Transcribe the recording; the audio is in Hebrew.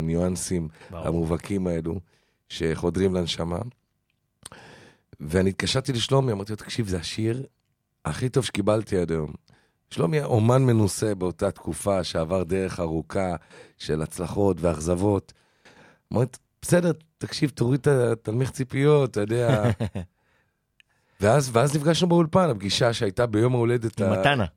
yeah. המובהקים האלו, שחודרים yeah. לנשמה. ואני התקשרתי לשלומי, אמרתי לו, תקשיב, זה השיר, הכי טוב שקיבלתי עד היום. שלומי היה אומן מנוסה באותה תקופה, שעבר דרך ארוכה של הצלחות ואכזבות. אמרתי, בסדר, תקשיב, תוריד את התלמיך ציפיות, אתה יודע. ואז נפגשנו באולפן, הפגישה שהייתה ביום ההולדת ה-23